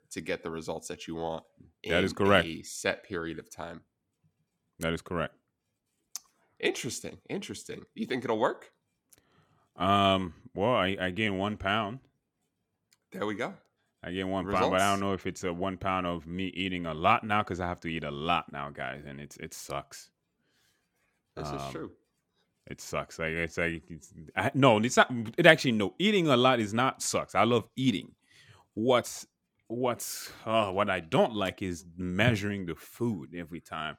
to get the results that you want. That in is correct, a set period of time. That is correct. Interesting. Interesting. You think it'll work? Um, well, I, I gained one pound. There we go. I gained one Results? pound, but I don't know if it's a one pound of me eating a lot now because I have to eat a lot now, guys, and it's it sucks. This um, is true. It sucks. I, it's, I, it's, I no, it's not it actually no eating a lot is not sucks. I love eating. What's what's uh, what I don't like is measuring the food every time.